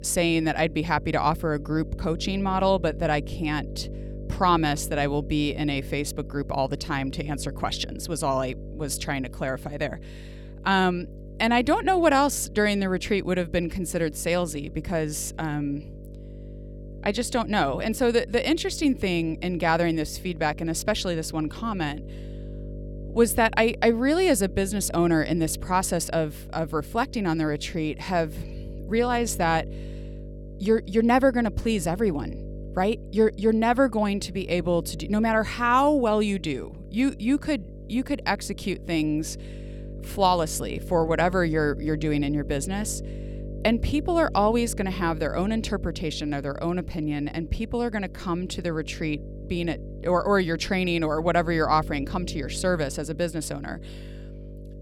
saying that I'd be happy to offer a group coaching model, but that I can't promise that I will be in a Facebook group all the time to answer questions, was all I was trying to clarify there. Um and I don't know what else during the retreat would have been considered salesy because um, I just don't know. And so the the interesting thing in gathering this feedback and especially this one comment was that I, I really as a business owner in this process of of reflecting on the retreat have realized that you're you're never gonna please everyone, right? You're you're never going to be able to do no matter how well you do, you you could you could execute things flawlessly for whatever you're you're doing in your business. And people are always going to have their own interpretation or their own opinion and people are going to come to the retreat being it or or your training or whatever you're offering come to your service as a business owner